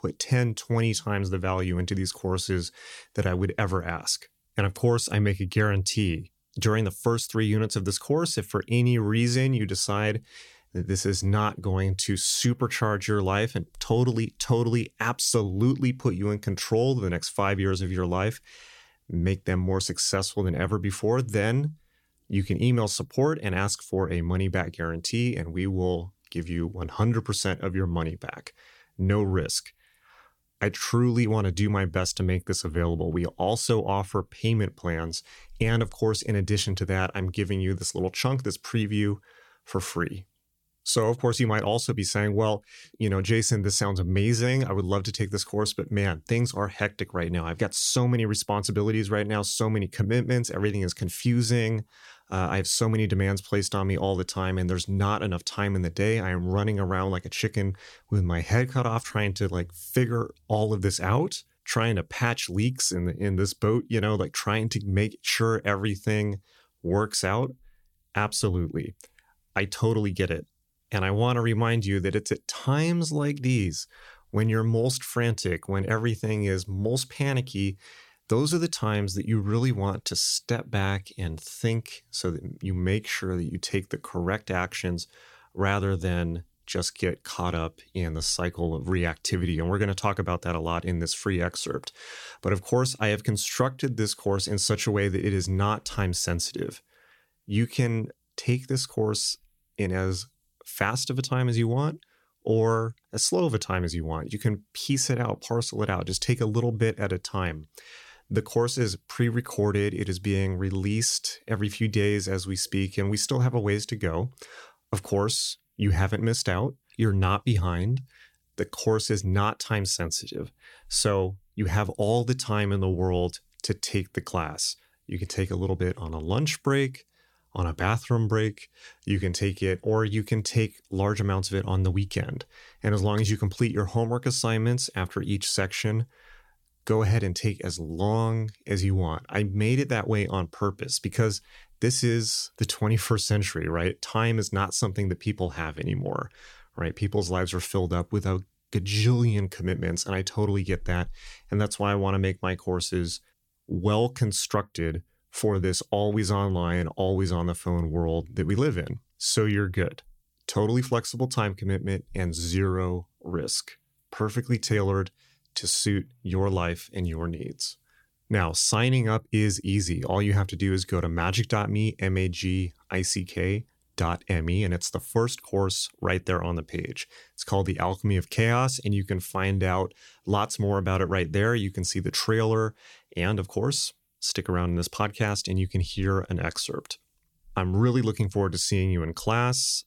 10, 20 times the value into these courses that I would ever ask. And of course, I make a guarantee. During the first three units of this course, if for any reason you decide that this is not going to supercharge your life and totally, totally, absolutely put you in control the next five years of your life, make them more successful than ever before, then you can email support and ask for a money back guarantee, and we will give you 100% of your money back. No risk. I truly want to do my best to make this available. We also offer payment plans. And of course, in addition to that, I'm giving you this little chunk, this preview for free. So, of course, you might also be saying, Well, you know, Jason, this sounds amazing. I would love to take this course, but man, things are hectic right now. I've got so many responsibilities right now, so many commitments, everything is confusing. Uh, I have so many demands placed on me all the time, and there's not enough time in the day. I am running around like a chicken with my head cut off, trying to like figure all of this out, trying to patch leaks in the, in this boat. You know, like trying to make sure everything works out. Absolutely, I totally get it, and I want to remind you that it's at times like these when you're most frantic, when everything is most panicky. Those are the times that you really want to step back and think so that you make sure that you take the correct actions rather than just get caught up in the cycle of reactivity. And we're going to talk about that a lot in this free excerpt. But of course, I have constructed this course in such a way that it is not time sensitive. You can take this course in as fast of a time as you want or as slow of a time as you want. You can piece it out, parcel it out, just take a little bit at a time. The course is pre recorded. It is being released every few days as we speak, and we still have a ways to go. Of course, you haven't missed out. You're not behind. The course is not time sensitive. So you have all the time in the world to take the class. You can take a little bit on a lunch break, on a bathroom break. You can take it, or you can take large amounts of it on the weekend. And as long as you complete your homework assignments after each section, Go ahead and take as long as you want. I made it that way on purpose because this is the 21st century, right? Time is not something that people have anymore, right? People's lives are filled up with a gajillion commitments, and I totally get that. And that's why I want to make my courses well constructed for this always online, always on the phone world that we live in. So you're good. Totally flexible time commitment and zero risk, perfectly tailored. To suit your life and your needs. Now, signing up is easy. All you have to do is go to magic.me, M A G I C K dot M E, and it's the first course right there on the page. It's called The Alchemy of Chaos, and you can find out lots more about it right there. You can see the trailer, and of course, stick around in this podcast and you can hear an excerpt. I'm really looking forward to seeing you in class.